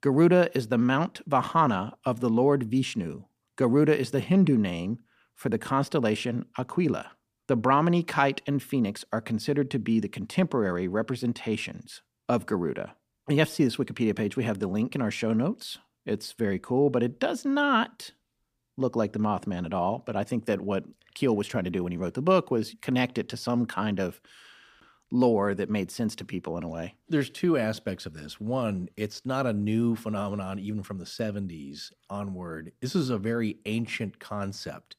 Garuda is the Mount Vahana of the Lord Vishnu. Garuda is the Hindu name for the constellation Aquila. The Brahmini kite and Phoenix are considered to be the contemporary representations of Garuda. You have to see this Wikipedia page. We have the link in our show notes. It's very cool, but it does not look like the Mothman at all. But I think that what Keel was trying to do when he wrote the book was connect it to some kind of Lore that made sense to people in a way. There's two aspects of this. One, it's not a new phenomenon, even from the 70s onward. This is a very ancient concept.